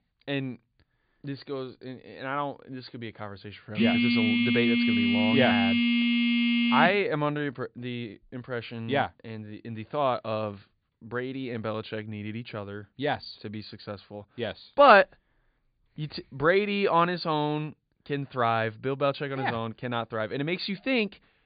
And this goes, and, and I don't, this could be a conversation for him, because yeah. this is a l- debate that's going to be long, yeah. Had. I am under the impression, yeah. and in the, the thought of Brady and Belichick needed each other, yes, to be successful, yes. But you t- Brady on his own can thrive. Bill Belichick on yeah. his own cannot thrive, and it makes you think: